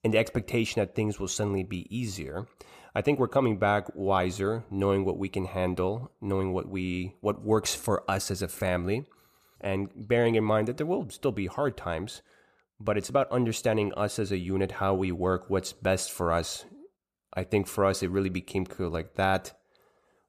And the expectation that things will suddenly be easier, I think we're coming back wiser, knowing what we can handle, knowing what we what works for us as a family, and bearing in mind that there will still be hard times. But it's about understanding us as a unit, how we work, what's best for us. I think for us, it really became clear cool like that.